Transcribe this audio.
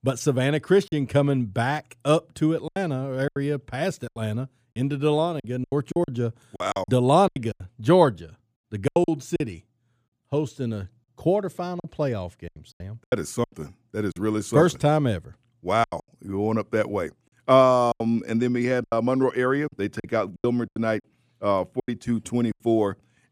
But Savannah Christian coming back up to Atlanta area, past Atlanta, into Dahlonega, North Georgia. Wow. Dahlonega, Georgia. The Gold City hosting a quarterfinal playoff game, Sam. That is something. That is really something. First time ever. Wow. Going up that way. Um, and then we had uh, Monroe area. They take out Gilmer tonight, uh,